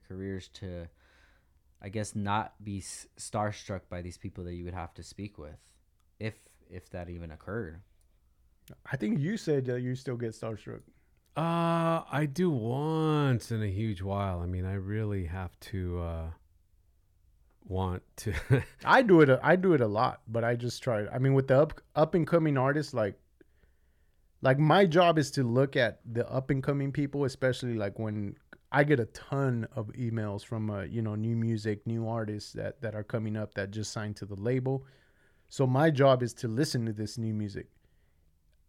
careers to i guess not be starstruck by these people that you would have to speak with if if that even occurred i think you said that you still get starstruck uh, I do once in a huge while. I mean, I really have to uh, want to. I do it. A, I do it a lot, but I just try. I mean, with the up up and coming artists, like like my job is to look at the up and coming people, especially like when I get a ton of emails from a, you know new music, new artists that that are coming up that just signed to the label. So my job is to listen to this new music.